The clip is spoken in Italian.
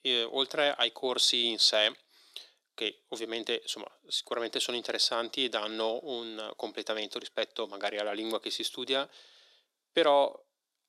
oltre ai corsi in sé, che ovviamente insomma, sicuramente sono interessanti e danno un completamento rispetto magari alla lingua che si studia, però